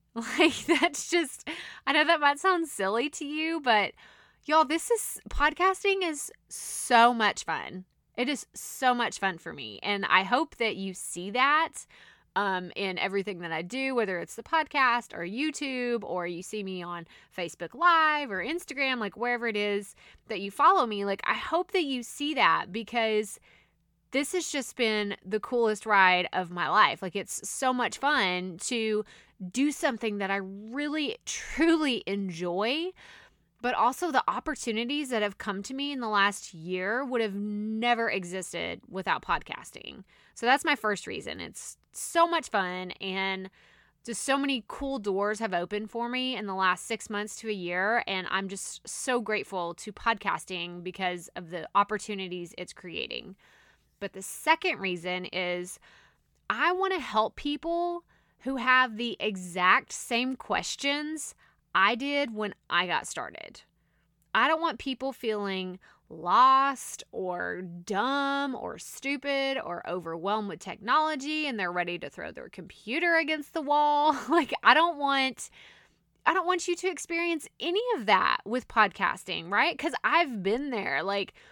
Like, that's just, I know that might sound silly to you, but y'all, this is podcasting is so much fun. It is so much fun for me. And I hope that you see that. Um, in everything that I do, whether it's the podcast or YouTube or you see me on Facebook Live or Instagram, like wherever it is that you follow me, like I hope that you see that because this has just been the coolest ride of my life. Like it's so much fun to do something that I really, truly enjoy. But also the opportunities that have come to me in the last year would have never existed without podcasting. So that's my first reason. It's, so much fun, and just so many cool doors have opened for me in the last six months to a year. And I'm just so grateful to podcasting because of the opportunities it's creating. But the second reason is I want to help people who have the exact same questions I did when I got started. I don't want people feeling lost or dumb or stupid or overwhelmed with technology and they're ready to throw their computer against the wall. Like I don't want I don't want you to experience any of that with podcasting, right? Cuz I've been there. Like